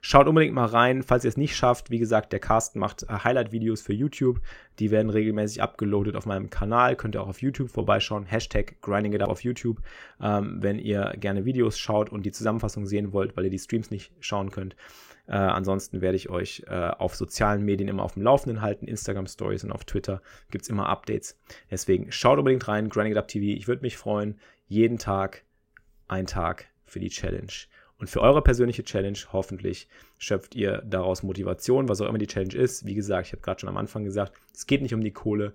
Schaut unbedingt mal rein, falls ihr es nicht schafft. Wie gesagt, der Carsten macht Highlight-Videos für YouTube. Die werden regelmäßig abgeloadet auf meinem Kanal. Könnt ihr auch auf YouTube vorbeischauen. Hashtag Grinding it up auf YouTube, ähm, wenn ihr gerne Videos schaut und die Zusammenfassung sehen wollt, weil ihr die Streams nicht schauen könnt. Äh, ansonsten werde ich euch äh, auf sozialen Medien immer auf dem Laufenden halten. Instagram Stories und auf Twitter gibt es immer Updates. Deswegen schaut unbedingt rein, Grinding TV. Ich würde mich freuen. Jeden Tag, ein Tag für die Challenge und für eure persönliche Challenge, hoffentlich schöpft ihr daraus Motivation, was auch immer die Challenge ist. Wie gesagt, ich habe gerade schon am Anfang gesagt, es geht nicht um die Kohle,